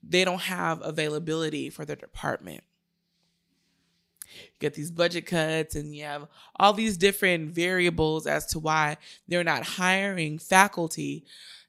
they don't have availability for their department you get these budget cuts and you have all these different variables as to why they're not hiring faculty.